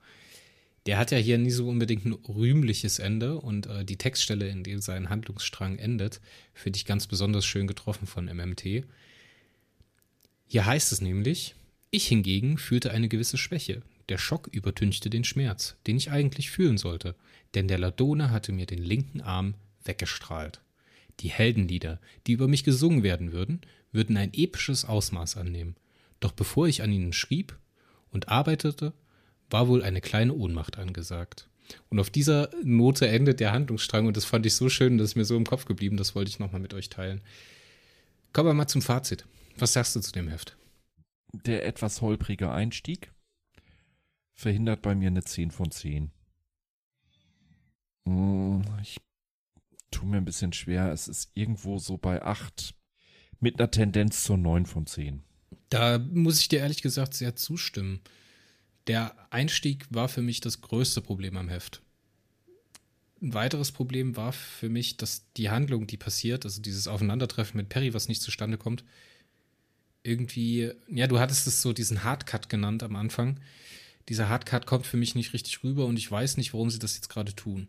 Der hat ja hier nie so unbedingt ein rühmliches Ende. Und äh, die Textstelle, in der sein Handlungsstrang endet, finde ich ganz besonders schön getroffen von MMT. Hier heißt es nämlich... Ich hingegen fühlte eine gewisse Schwäche. Der Schock übertünchte den Schmerz, den ich eigentlich fühlen sollte, denn der Ladone hatte mir den linken Arm weggestrahlt. Die Heldenlieder, die über mich gesungen werden würden, würden ein episches Ausmaß annehmen. Doch bevor ich an ihnen schrieb und arbeitete, war wohl eine kleine Ohnmacht angesagt. Und auf dieser Note endet der Handlungsstrang und das fand ich so schön, das ist mir so im Kopf geblieben, das wollte ich nochmal mit euch teilen. Kommen wir mal zum Fazit. Was sagst du zu dem Heft? Der etwas holprige Einstieg verhindert bei mir eine 10 von 10. Ich tu mir ein bisschen schwer, es ist irgendwo so bei 8 mit einer Tendenz zur 9 von 10. Da muss ich dir ehrlich gesagt sehr zustimmen. Der Einstieg war für mich das größte Problem am Heft. Ein weiteres Problem war für mich, dass die Handlung, die passiert, also dieses Aufeinandertreffen mit Perry, was nicht zustande kommt irgendwie, ja, du hattest es so diesen Hardcut genannt am Anfang. Dieser Hardcut kommt für mich nicht richtig rüber und ich weiß nicht, warum sie das jetzt gerade tun. So,